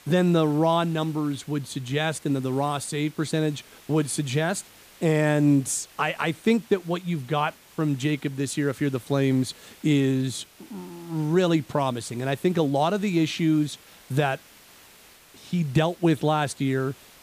than the raw numbers would suggest and than the raw save percentage would suggest and I, I think that what you've got from jacob this year if you're the flames is really promising and i think a lot of the issues that he dealt with last year